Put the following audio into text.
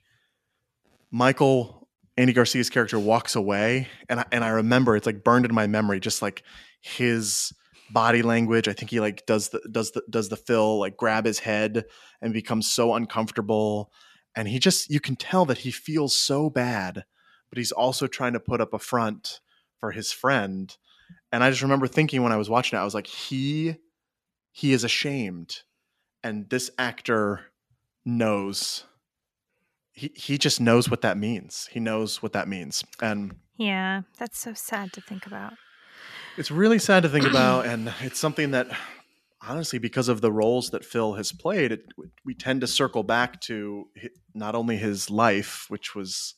Michael Andy Garcia's character walks away, and I, and I remember it's like burned in my memory, just like his body language i think he like does the, does the, does the fill like grab his head and becomes so uncomfortable and he just you can tell that he feels so bad but he's also trying to put up a front for his friend and i just remember thinking when i was watching it i was like he he is ashamed and this actor knows he he just knows what that means he knows what that means and yeah that's so sad to think about it's really sad to think about and it's something that honestly because of the roles that Phil has played it, we tend to circle back to not only his life which was